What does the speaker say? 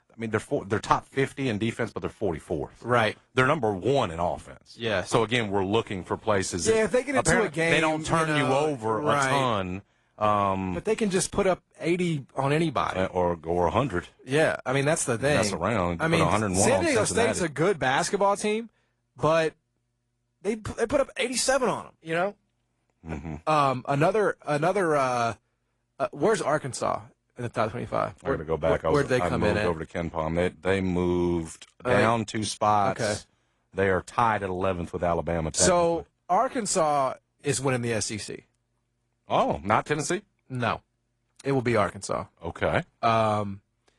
I mean, they're they They're top fifty in defense, but they're forty fourth. So. Right. They're number one in offense. Yeah. So again, we're looking for places. That, yeah. If they get into a game, they don't turn you, know, you over right. a ton. Um, but they can just put up eighty on anybody. Or a hundred. Yeah. I mean, that's the thing. That's around. I but mean, 101 San Diego State's a good basketball team, but they put, they put up eighty seven on them. You know. Mm-hmm. Um, another another uh, uh, where's Arkansas? In the top twenty five. We're gonna go back over to over to Ken Palm. They they moved down they, two spots. Okay. They are tied at eleventh with Alabama. So Arkansas is winning the SEC. Oh, not Tennessee? No. It will be Arkansas. Okay. Um,